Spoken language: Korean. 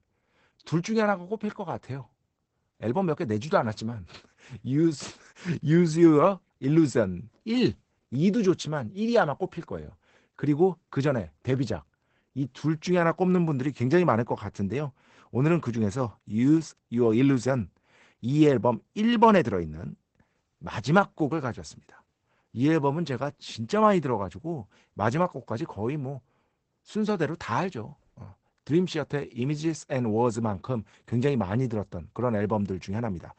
둘 중에 하나가 꼽힐 것 같아요 앨범 몇개 내지도 않았지만 use, use Your Illusion 1 2도 좋지만 1이 아마 꼽힐 거예요. 그리고 그 전에 데뷔작 이둘 중에 하나 꼽는 분들이 굉장히 많을 것 같은데요. 오늘은 그 중에서 Use Your Illusion 이 앨범 1번에 들어있는 마지막 곡을 가졌습니다. 이 앨범은 제가 진짜 많이 들어가지고 마지막 곡까지 거의 뭐 순서대로 다 알죠. 드림시어터의 Images and Words만큼 굉장히 많이 들었던 그런 앨범들 중에 하나입니다.